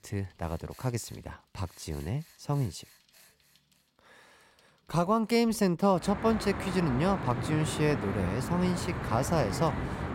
나가도록 하겠습니다. 박지훈의 성인식. 가광 게임 센터 첫 번째 퀴즈는요. 박지훈 씨의 노래 성인식 가사에서